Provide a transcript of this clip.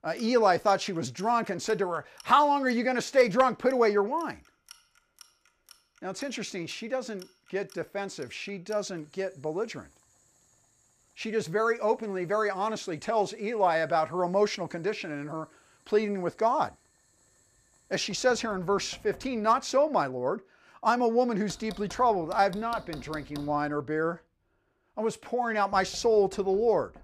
Uh, Eli thought she was drunk and said to her, How long are you going to stay drunk? Put away your wine. Now it's interesting. She doesn't get defensive, she doesn't get belligerent. She just very openly, very honestly tells Eli about her emotional condition and her pleading with God. As she says here in verse 15, Not so, my Lord. I'm a woman who's deeply troubled. I've not been drinking wine or beer. I was pouring out my soul to the Lord.